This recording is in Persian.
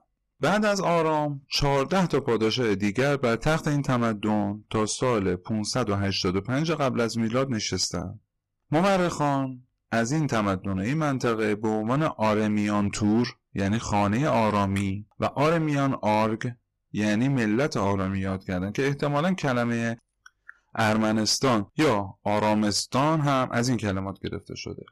بعد از آرام 14 تا پادشاه دیگر بر تخت این تمدن تا سال 585 قبل از میلاد نشستن. مورخان از این تمدن و این منطقه به عنوان آرمیان تور یعنی خانه آرامی و آرمیان آرگ یعنی ملت آرامی یاد کردند که احتمالا کلمه ارمنستان یا آرامستان هم از این کلمات گرفته شده